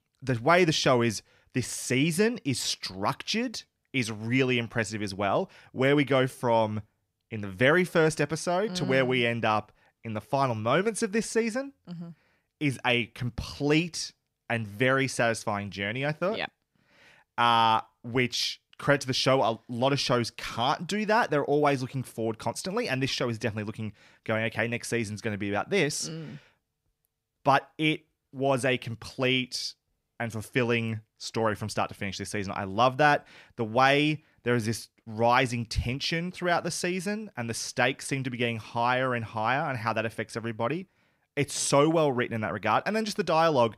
the way the show is this season is structured. Is really impressive as well. Where we go from in the very first episode mm. to where we end up in the final moments of this season mm-hmm. is a complete and very satisfying journey, I thought. Yeah. Uh, which credit to the show, a lot of shows can't do that. They're always looking forward constantly. And this show is definitely looking, going, okay, next season's gonna be about this. Mm. But it was a complete and fulfilling. Story from start to finish this season. I love that the way there is this rising tension throughout the season, and the stakes seem to be getting higher and higher, and how that affects everybody. It's so well written in that regard, and then just the dialogue